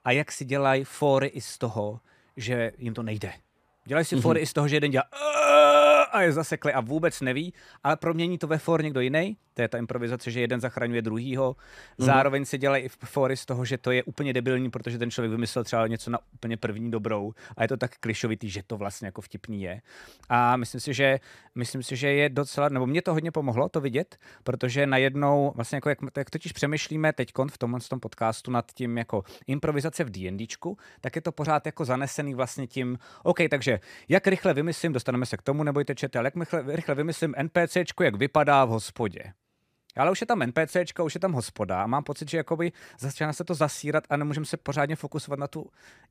a jak si dělají fóry i z toho, že jim to nejde. Dělají si mm-hmm. fóry i z toho, že jeden dělá a je zasekl a vůbec neví, ale promění to ve for někdo jiný to ta improvizace, že jeden zachraňuje druhýho. Zároveň se dělají i fory z toho, že to je úplně debilní, protože ten člověk vymyslel třeba něco na úplně první dobrou a je to tak klišovitý, že to vlastně jako vtipný je. A myslím si, že, myslím si, že je docela, nebo mě to hodně pomohlo to vidět, protože najednou, vlastně jako jak, jak totiž přemýšlíme teď v tom, v tom podcastu nad tím jako improvizace v D&D, tak je to pořád jako zanesený vlastně tím, OK, takže jak rychle vymyslím, dostaneme se k tomu, nebojte ale jak rychle, rychle vymyslím NPCčku, jak vypadá v hospodě. Ale už je tam NPCčka, už je tam hospoda a mám pocit, že jakoby začíná se to zasírat a nemůžeme se pořádně fokusovat na tu